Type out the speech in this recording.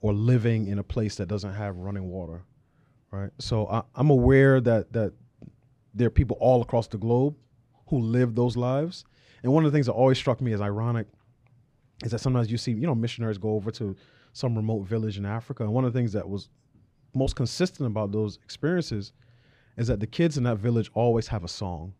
or living in a place that doesn't have running water, right? So I, I'm aware that that there are people all across the globe who live those lives, and one of the things that always struck me as ironic is that sometimes you see you know missionaries go over to some remote village in africa and one of the things that was most consistent about those experiences is that the kids in that village always have a song